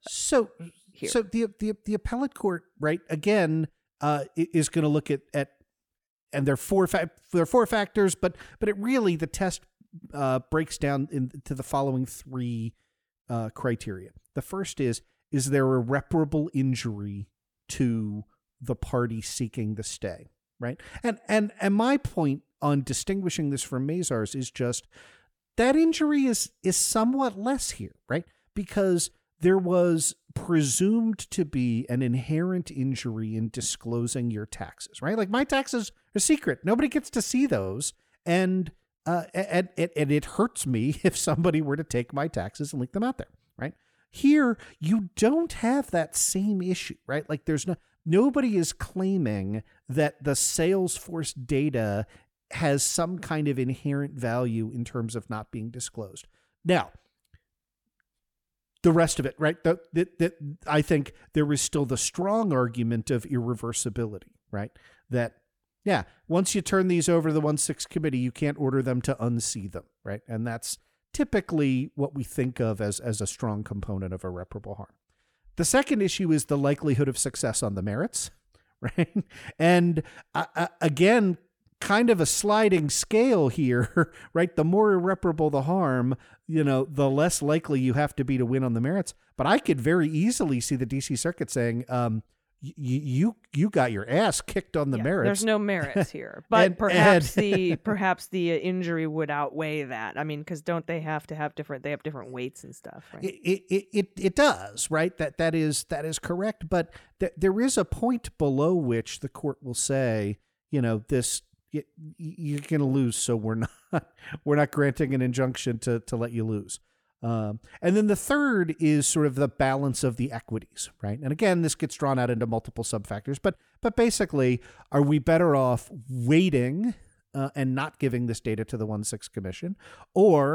So, here. so the, the the appellate court, right again, uh, is going to look at at and there are four fa- there are four factors, but but it really the test uh, breaks down into the following three uh, criteria. The first is is there irreparable injury to the party seeking the stay right and and and my point on distinguishing this from Mazars is just that injury is is somewhat less here right because there was presumed to be an inherent injury in disclosing your taxes right like my taxes are secret nobody gets to see those and uh and, and it and it hurts me if somebody were to take my taxes and leak them out there right here, you don't have that same issue, right? Like, there's no, nobody is claiming that the Salesforce data has some kind of inherent value in terms of not being disclosed. Now, the rest of it, right? That I think there is still the strong argument of irreversibility, right? That, yeah, once you turn these over to the 1 6 committee, you can't order them to unsee them, right? And that's, typically what we think of as as a strong component of irreparable harm the second issue is the likelihood of success on the merits right and uh, again kind of a sliding scale here right the more irreparable the harm you know the less likely you have to be to win on the merits but i could very easily see the dc circuit saying um you, you you got your ass kicked on the yeah, merits there's no merits here but and, perhaps and, the perhaps the injury would outweigh that i mean cuz don't they have to have different they have different weights and stuff right? it, it, it, it does right that that is that is correct but th- there is a point below which the court will say you know this it, you're going to lose so we're not we're not granting an injunction to, to let you lose um, and then the third is sort of the balance of the equities. Right. And again, this gets drawn out into multiple subfactors. But but basically, are we better off waiting uh, and not giving this data to the one six commission or,